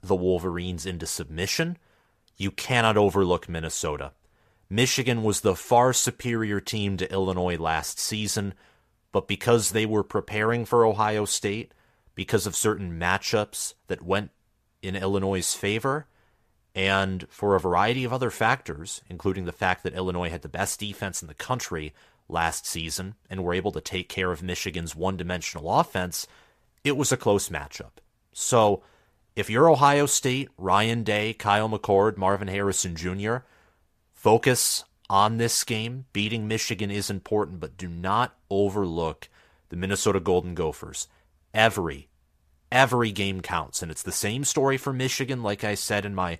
the Wolverines into submission, you cannot overlook Minnesota. Michigan was the far superior team to Illinois last season. But because they were preparing for Ohio State, because of certain matchups that went in Illinois' favor, and for a variety of other factors, including the fact that Illinois had the best defense in the country last season and were able to take care of Michigan's one dimensional offense, it was a close matchup. So if you're Ohio State, Ryan Day, Kyle McCord, Marvin Harrison Jr., focus on on this game beating Michigan is important but do not overlook the Minnesota Golden Gophers every every game counts and it's the same story for Michigan like I said in my